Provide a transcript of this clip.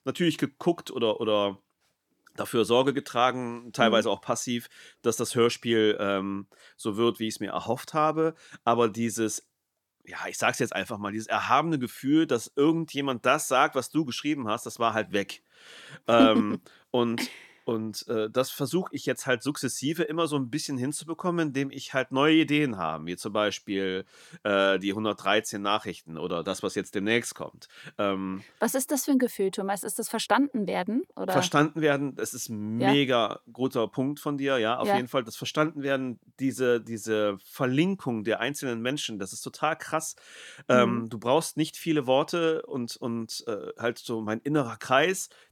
natürlich geguckt oder, oder dafür Sorge getragen, teilweise mhm. auch passiv, dass das Hörspiel ähm, so wird, wie ich es mir erhofft habe. Aber dieses, ja, ich es jetzt einfach mal: dieses erhabene Gefühl, dass irgendjemand das sagt, was du geschrieben hast, das war halt weg. ähm, und. Und äh, das versuche ich jetzt halt sukzessive immer so ein bisschen hinzubekommen, indem ich halt neue Ideen habe, wie zum Beispiel äh, die 113 Nachrichten oder das, was jetzt demnächst kommt. Ähm was ist das für ein Gefühl, Thomas? Ist das Verstanden werden? Oder? Verstanden werden, das ist ein ja. mega guter Punkt von dir, ja, auf ja. jeden Fall. Das Verstanden werden, diese, diese Verlinkung der einzelnen Menschen, das ist total krass. Mhm. Ähm, du brauchst nicht viele Worte und, und äh, halt so mein innerer Kreis,